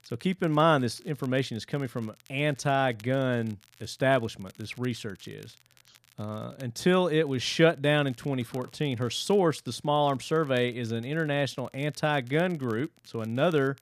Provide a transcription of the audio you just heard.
So, keep in mind, this information is coming from an anti gun establishment, this research is. Uh, until it was shut down in 2014, her source, the Small Arms Survey, is an international anti-gun group. So another